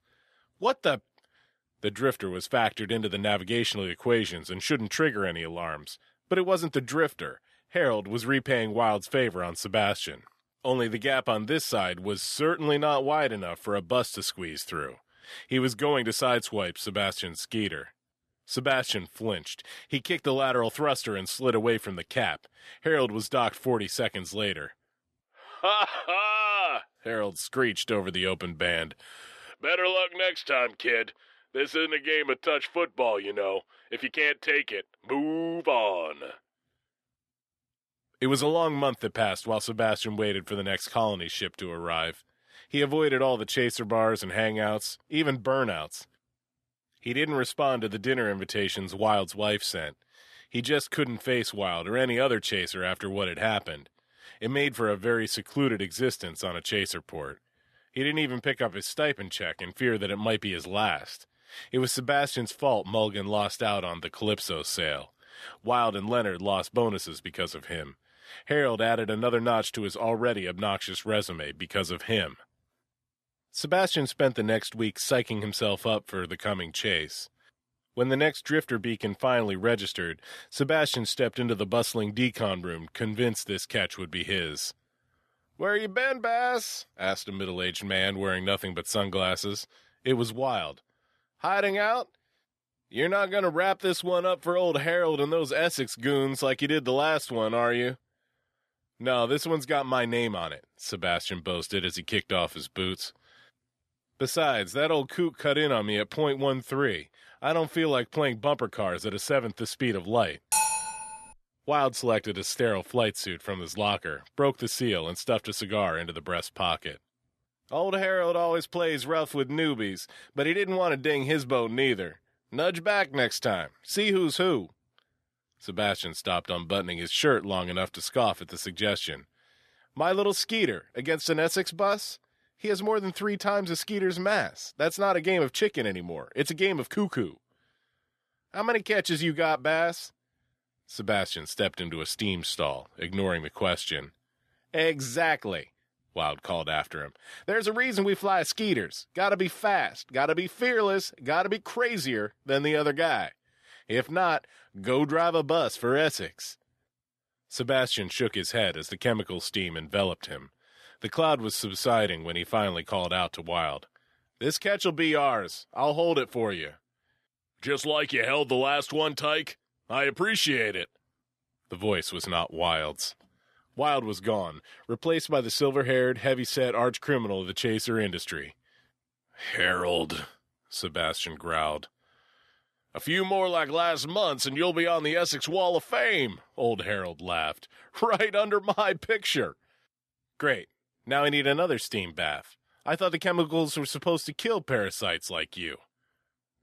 What the? The drifter was factored into the navigational equations and shouldn't trigger any alarms. But it wasn't the drifter. Harold was repaying Wilde's favor on Sebastian. Only the gap on this side was certainly not wide enough for a bus to squeeze through. He was going to sideswipe Sebastian Skeeter. Sebastian flinched. He kicked the lateral thruster and slid away from the cap. Harold was docked 40 seconds later. Ha ha! Harold screeched over the open band. Better luck next time, kid. This isn't a game of touch football, you know. If you can't take it, move on. It was a long month that passed while Sebastian waited for the next colony ship to arrive. He avoided all the chaser bars and hangouts, even burnouts. He didn't respond to the dinner invitations Wild's wife sent. He just couldn't face Wild or any other chaser after what had happened. It made for a very secluded existence on a chaser port. He didn't even pick up his stipend check in fear that it might be his last. It was Sebastian's fault Mulgan lost out on the Calypso sale. Wilde and Leonard lost bonuses because of him harold added another notch to his already obnoxious resume because of him sebastian spent the next week psyching himself up for the coming chase when the next drifter beacon finally registered sebastian stepped into the bustling decon room convinced this catch would be his. where you been bass asked a middle aged man wearing nothing but sunglasses it was wild hiding out you're not going to wrap this one up for old harold and those essex goons like you did the last one are you. No, this one's got my name on it," Sebastian boasted as he kicked off his boots. Besides, that old coot cut in on me at .13. I don't feel like playing bumper cars at a seventh the speed of light. Wild selected a sterile flight suit from his locker, broke the seal, and stuffed a cigar into the breast pocket. Old Harold always plays rough with newbies, but he didn't want to ding his boat neither. Nudge back next time. See who's who. Sebastian stopped unbuttoning his shirt long enough to scoff at the suggestion. My little skeeter against an Essex bus? He has more than three times a skeeter's mass. That's not a game of chicken anymore. It's a game of cuckoo. How many catches you got, Bass? Sebastian stepped into a steam stall, ignoring the question. Exactly, Wild called after him. There's a reason we fly skeeters. Gotta be fast, gotta be fearless, gotta be crazier than the other guy. If not, go drive a bus for Essex. Sebastian shook his head as the chemical steam enveloped him. The cloud was subsiding when he finally called out to Wild. This catch'll be ours. I'll hold it for you. Just like you held the last one, Tyke. I appreciate it. The voice was not Wild's. Wild was gone, replaced by the silver-haired, heavy-set arch criminal of the Chaser Industry. Harold, Sebastian growled. A few more like last month's and you'll be on the Essex Wall of Fame, old Harold laughed. Right under my picture. Great. Now I need another steam bath. I thought the chemicals were supposed to kill parasites like you.